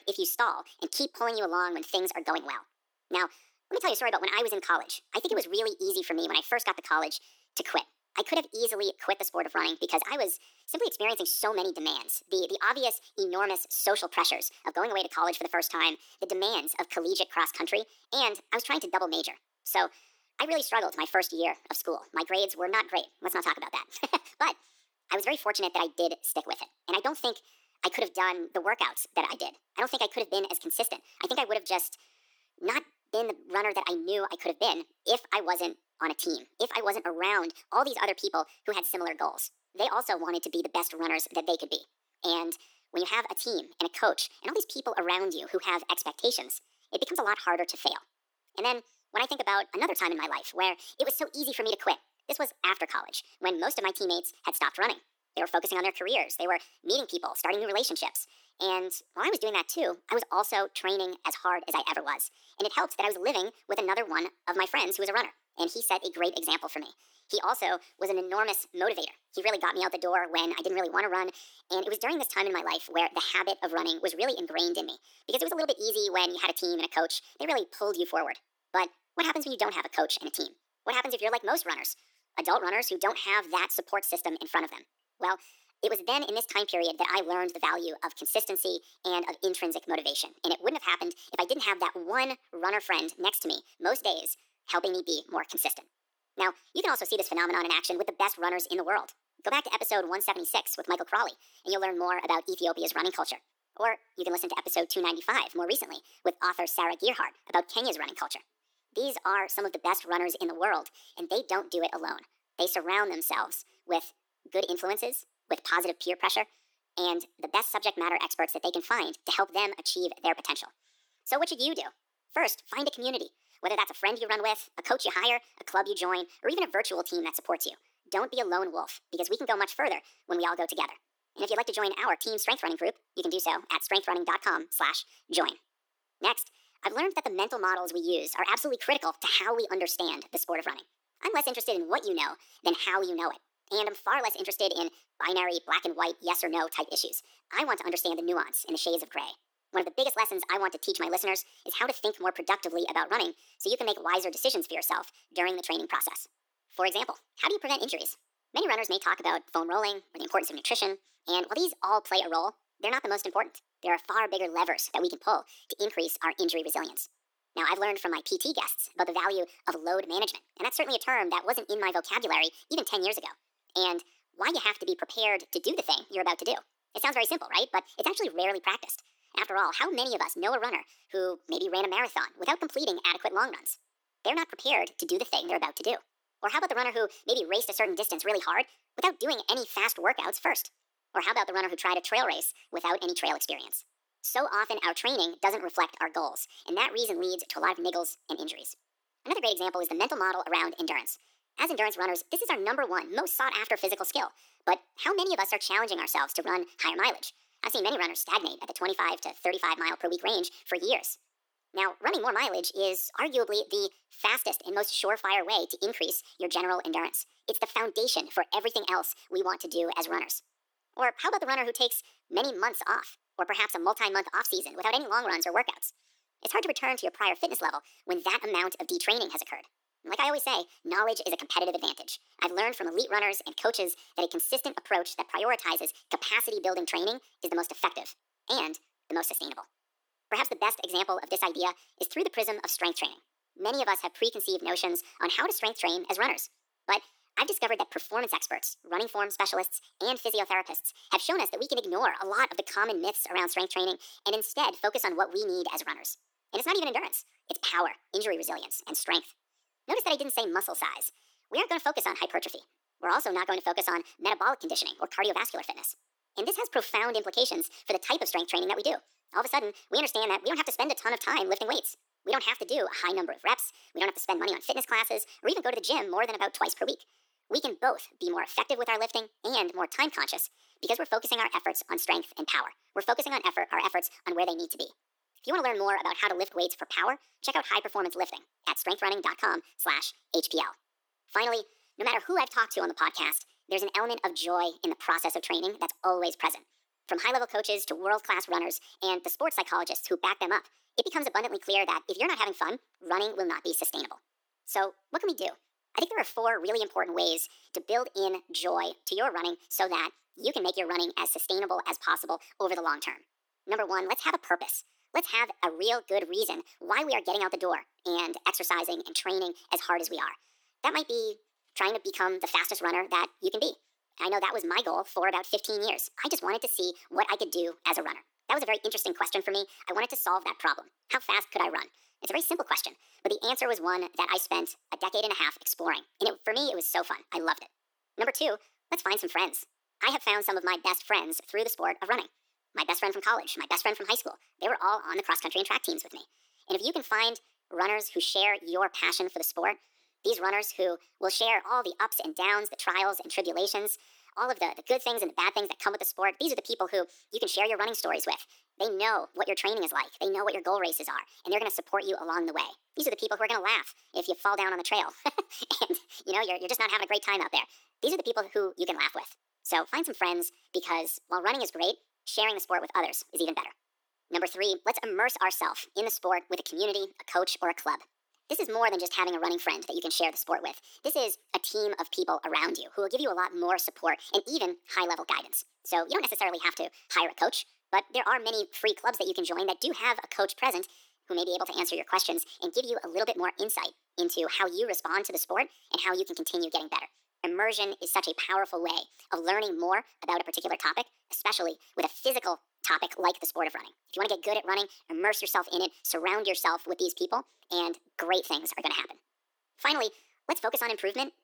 if you stall, and keep pulling you along when things are going well. Now, let me tell you a story about when I was in college. I think it was really easy for me when I first got to college to quit. I could have easily quit the sport of running because I was simply experiencing so many demands. The, the obvious, enormous social pressures of going away to college for the first time, the demands of collegiate cross country, and I was trying to double major. So I really struggled my first year of school. My grades were not great. Let's not talk about that. but I was very fortunate that I did stick with it. And I don't think I could have done the workouts that I did. I don't think I could have been as consistent. I think I would have just not been the runner that I knew I could have been if I wasn't on a team, if I wasn't around all these other people who had similar goals. They also wanted to be the best runners that they could be. And when you have a team and a coach and all these people around you who have expectations it becomes a lot harder to fail and then when i think about another time in my life where it was so easy for me to quit this was after college when most of my teammates had stopped running they were focusing on their careers they were meeting people starting new relationships and while I was doing that too, I was also training as hard as I ever was. And it helped that I was living with another one of my friends who was a runner. And he set a great example for me. He also was an enormous motivator. He really got me out the door when I didn't really want to run. And it was during this time in my life where the habit of running was really ingrained in me because it was a little bit easy when you had a team and a coach, they really pulled you forward. But what happens when you don't have a coach and a team? What happens if you're like most runners, adult runners who don't have that support system in front of them? Well, it was then in this time period that I learned the value of consistency and of intrinsic motivation. And it wouldn't have happened if I didn't have that one runner friend next to me most days helping me be more consistent. Now, you can also see this phenomenon in action with the best runners in the world. Go back to episode 176 with Michael Crawley, and you'll learn more about Ethiopia's running culture. Or you can listen to episode 295, more recently, with author Sarah Gearhart about Kenya's running culture. These are some of the best runners in the world, and they don't do it alone. They surround themselves with good influences. With positive peer pressure and the best subject matter experts that they can find to help them achieve their potential. So, what should you do? First, find a community, whether that's a friend you run with, a coach you hire, a club you join, or even a virtual team that supports you. Don't be a lone wolf because we can go much further when we all go together. And if you'd like to join our team strength running group, you can do so at strengthrunning.com/join. Next, I've learned that the mental models we use are absolutely critical to how we understand the sport of running. I'm less interested in what you know than how you know it, And I'm far less interested in binary, black and white yes or no type issues. I want to understand the nuance in the shades of gray. One of the biggest lessons I want to teach my listeners, is how to think more productively about running so you can make wiser decisions for yourself during the training process. For example, how do you prevent injuries? Many runners may talk about foam rolling or the importance of nutrition. And while these all play a role, they're not the most important. There are far bigger levers that we can pull to increase our injury resilience. Now, I've learned from my PT guests about the value of load management. And that's certainly a term that wasn't in my vocabulary even 10 years ago. And why you have to be prepared to do the thing you're about to do. It sounds very simple, right? But it's actually rarely practiced. After all, how many of us know a runner who maybe ran a marathon without completing adequate long runs? They're not prepared to do the thing they're about to do. Or how about the runner who maybe raced a certain distance really hard? Without doing any fast workouts first? Or how about the runner who tried a trail race without any trail experience? So often, our training doesn't reflect our goals, and that reason leads to a lot of niggles and injuries. Another great example is the mental model around endurance. As endurance runners, this is our number one, most sought after physical skill. But how many of us are challenging ourselves to run higher mileage? I've seen many runners stagnate at the 25 to 35 mile per week range for years. Now, running more mileage is arguably the fastest and most surefire way to increase your general endurance. It's the foundation for everything else we want to do as runners. Or how about the runner who takes many months off, or perhaps a multi month off season without any long runs or workouts? It's hard to return to your prior fitness level when that amount of detraining has occurred. And like I always say, knowledge is a competitive advantage. I've learned from elite runners and coaches that a consistent approach that prioritizes capacity building training is the most effective and the most sustainable. Perhaps the best example of this idea is through the prism of strength training. Many of us have preconceived notions on how to strength train as runners. But I've discovered that performance experts, running form specialists, and physiotherapists have shown us that we can ignore a lot of the common myths around strength training and instead focus on what we need as runners. And it's not even endurance, it's power, injury resilience, and strength. Notice that I didn't say muscle size. We aren't going to focus on hypertrophy. We're also not going to focus on metabolic conditioning or cardiovascular fitness. And this has profound implications for the type of strength training that we do. All of a sudden, we understand that we don't have to spend a ton of time lifting weights. We don't have to do a high number of reps. We don't have to spend money on fitness classes or even go to the gym more than about twice per week. We can both be more effective with our lifting and more time conscious because we're focusing our efforts on strength and power we're focusing on effort, our efforts on where they need to be if you want to learn more about how to lift weights for power check out high performance lifting at strengthrunning.com hpl finally no matter who i've talked to on the podcast there's an element of joy in the process of training that's always present from high level coaches to world class runners and the sports psychologists who back them up, it becomes abundantly clear that if you're not having fun, running will not be sustainable. So, what can we do? I think there are four really important ways to build in joy to your running so that you can make your running as sustainable as possible over the long term. Number one, let's have a purpose. Let's have a real good reason why we are getting out the door and exercising and training as hard as we are. That might be trying to become the fastest runner that you can be. I know that was my goal for about 15 years. I just wanted to see what I could do as a runner. That was a very interesting question for me. I wanted to solve that problem. How fast could I run? It's a very simple question. But the answer was one that I spent a decade and a half exploring. And it, for me, it was so fun. I loved it. Number two, let's find some friends. I have found some of my best friends through the sport of running. My best friend from college, my best friend from high school, they were all on the cross country and track teams with me. And if you can find runners who share your passion for the sport, these runners who will share all the ups and downs the trials and tribulations all of the, the good things and the bad things that come with the sport these are the people who you can share your running stories with they know what your training is like they know what your goal races are and they're going to support you along the way these are the people who are going to laugh if you fall down on the trail and you know you're, you're just not having a great time out there these are the people who you can laugh with so, find some friends because while running is great, sharing the sport with others is even better. Number three, let's immerse ourselves in the sport with a community, a coach, or a club. This is more than just having a running friend that you can share the sport with, this is a team of people around you who will give you a lot more support and even high level guidance. So, you don't necessarily have to hire a coach. But there are many free clubs that you can join that do have a coach present who may be able to answer your questions and give you a little bit more insight into how you respond to the sport and how you can continue getting better. Immersion is such a powerful way of learning more about a particular topic, especially with a physical topic like the sport of running. If you want to get good at running, immerse yourself in it, surround yourself with these people, and great things are going to happen. Finally, let's focus on improvement,